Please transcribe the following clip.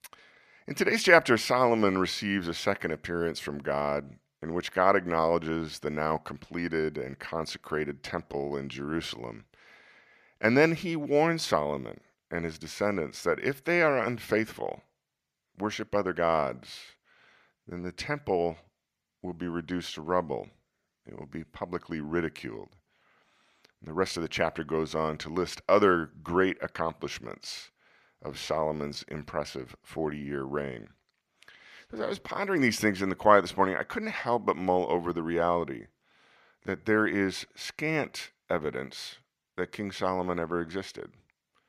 In today's chapter, Solomon receives a second appearance from God, in which God acknowledges the now completed and consecrated temple in Jerusalem. And then he warns Solomon and his descendants that if they are unfaithful, worship other gods, then the temple will be reduced to rubble. It will be publicly ridiculed. And the rest of the chapter goes on to list other great accomplishments of Solomon's impressive 40 year reign. As I was pondering these things in the quiet this morning, I couldn't help but mull over the reality that there is scant evidence. That King Solomon ever existed.